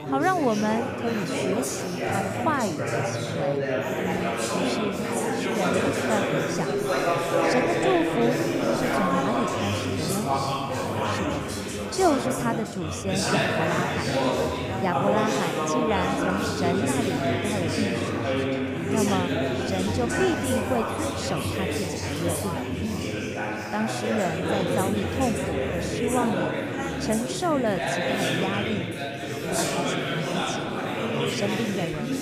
好让我们可以学习他的话语和行为。于是诗人赶快回想，神的祝福是从哪里开始的呢？是的。就是他的祖先亚伯拉罕。亚伯拉罕既然从神那里得到了应许，那么神就必定会遵守他自己的约定。当诗人在遭遇痛苦和失望里承受了极大的压力，他提醒他自己：生病的人